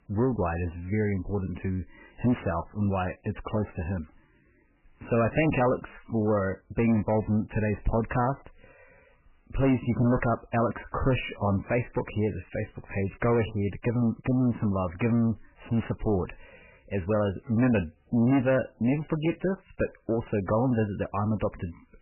worldwide is very important to himself and why it's close to him so i thank alex for being involved in today's podcast please, you can look up alex kush on facebook. he has a facebook page. go ahead. Give him, give him some love. give him some support. as well as remember never, never forget this, but also go and visit the i'm adopted